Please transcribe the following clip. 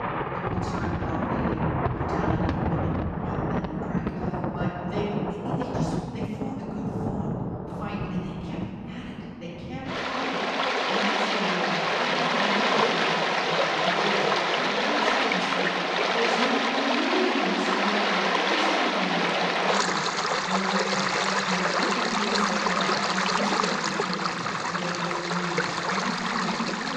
they were concerned about the brutality to women by the men who drank. But they they just they fought the good fight fight and they kept at it they mm. kept at it and that's a uh, i don't know how you all feel about it today but you know things happen so there's new new news we look for every single morning at 8 o'clock when we wake up you know what is being said today because yesterday is old news today is the new news and these women they